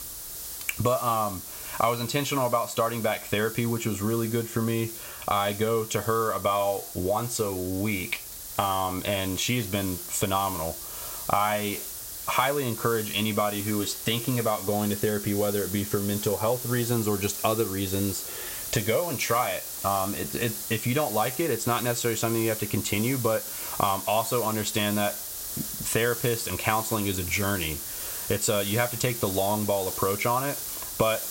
but um i was intentional about starting back therapy which was really good for me i go to her about once a week um, and she's been phenomenal i highly encourage anybody who is thinking about going to therapy whether it be for mental health reasons or just other reasons to go and try it um, it, it, if you don't like it it's not necessarily something you have to continue but um, also understand that therapist and counseling is a journey it's a, you have to take the long ball approach on it but